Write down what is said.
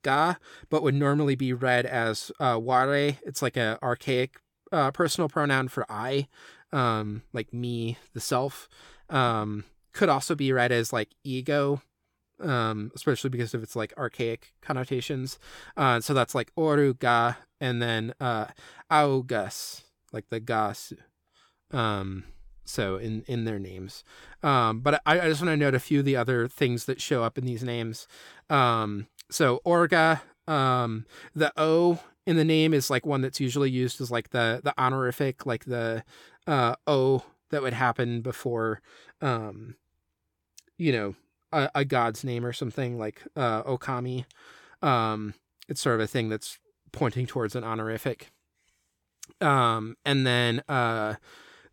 ga, but would normally be read as uh, ware. It's like an archaic uh, personal pronoun for I, um, like me, the self. Um, could also be read as like ego, um, especially because of its like archaic connotations. Uh, so that's like oruga, and then uh, augas, like the gas. Um, so in in their names, um, but I, I just want to note a few of the other things that show up in these names. Um, so Orga, um, the O in the name is like one that's usually used as like the the honorific, like the uh, O that would happen before um, you know a, a god's name or something like uh, Okami. Um, it's sort of a thing that's pointing towards an honorific, um, and then uh,